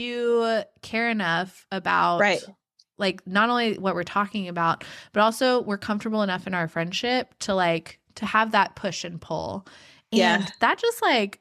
care enough about, right. like, not only what we're talking about, but also we're comfortable enough in our friendship to like, to have that push and pull. And yeah. that just like,